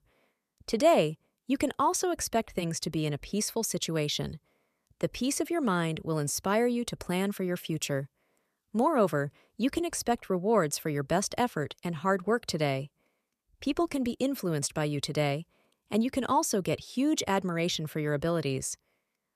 Today, you can also expect things to be in a peaceful situation. The peace of your mind will inspire you to plan for your future. Moreover, you can expect rewards for your best effort and hard work today. People can be influenced by you today and you can also get huge admiration for your abilities